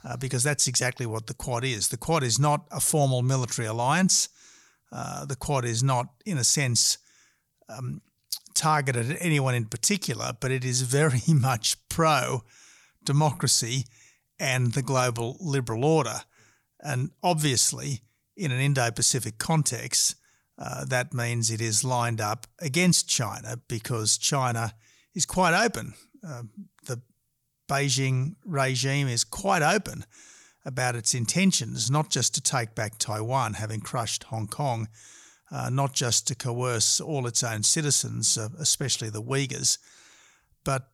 Uh, because that's exactly what the Quad is. The Quad is not a formal military alliance. Uh, the Quad is not, in a sense, um, targeted at anyone in particular, but it is very much pro democracy and the global liberal order. And obviously, in an Indo Pacific context, uh, that means it is lined up against China because China is quite open. Uh, the Beijing regime is quite open about its intentions, not just to take back Taiwan, having crushed Hong Kong, uh, not just to coerce all its own citizens, uh, especially the Uyghurs, but